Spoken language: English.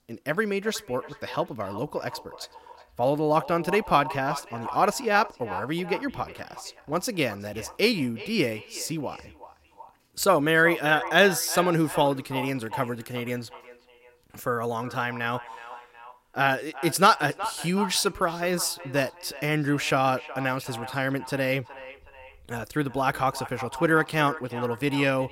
in every major sport with the help of our local experts. Follow the Locked On Today podcast on the Odyssey app or wherever you get your podcasts. Once again, that is A U D A C Y. So, Mary, uh, as someone who followed the Canadians or covered the Canadians, for a long time now, uh, it's not a huge surprise that Andrew Shaw announced his retirement today uh, through the Blackhawks official Twitter account with a little video uh,